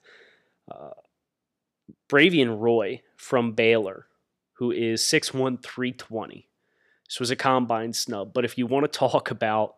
uh, bravian roy from baylor who is six one three twenty? This was a combine snub, but if you want to talk about